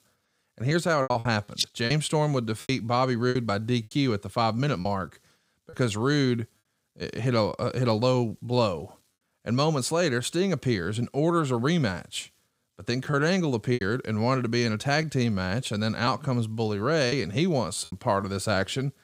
And here's how it all happened. James Storm would defeat Bobby Rude by DQ at the 5-minute mark because Rude hit a uh, hit a low blow. And moments later, Sting appears and orders a rematch. But then Kurt Angle appeared and wanted to be in a tag team match. And then out comes Bully Ray, and he wants some part of this action.